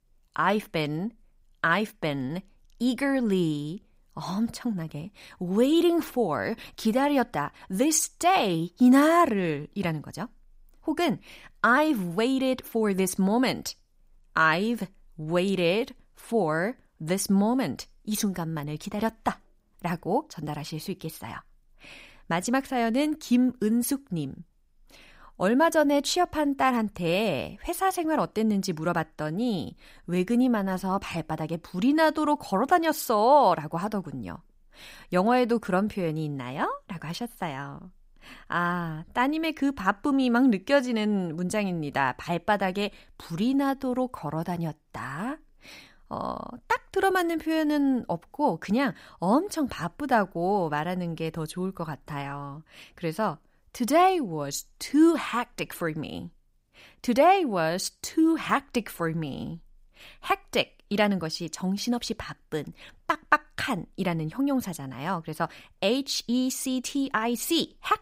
I've been, I've been eagerly 엄청나게 waiting for 기다렸다. This day 이 날을 이라는 거죠. 혹은 I've waited for this moment. I've waited for this moment. 이 순간만을 기다렸다. 라고 전달하실 수 있겠어요. 마지막 사연은 김은숙님. 얼마 전에 취업한 딸한테 회사 생활 어땠는지 물어봤더니, 외근이 많아서 발바닥에 불이 나도록 걸어 다녔어 라고 하더군요. 영어에도 그런 표현이 있나요? 라고 하셨어요. 아, 따님의 그 바쁨이 막 느껴지는 문장입니다. 발바닥에 불이 나도록 걸어 다녔다. 어, 딱 들어맞는 표현은 없고, 그냥 엄청 바쁘다고 말하는 게더 좋을 것 같아요. 그래서, Today was too hectic for me. Today was too hectic for me. hectic이라는 것이 정신없이 바쁜, 빡빡한이라는 형용사잖아요. 그래서 h e c t i c